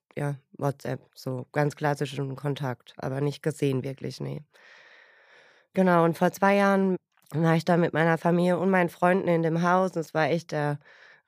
ja, WhatsApp. So ganz klassischen Kontakt. Aber nicht gesehen, wirklich. nee. Genau, und vor zwei Jahren. Und war ich da mit meiner Familie und meinen Freunden in dem Haus, und es war echt der,